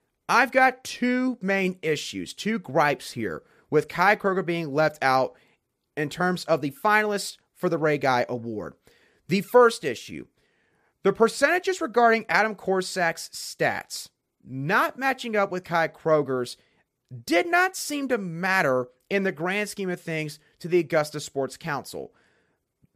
I've got two main issues, two gripes here with Kai Kroger being left out in terms of the finalists for the Ray Guy Award. The first issue the percentages regarding Adam Corsack's stats not matching up with Kai Kroger's did not seem to matter in the grand scheme of things to the Augusta Sports Council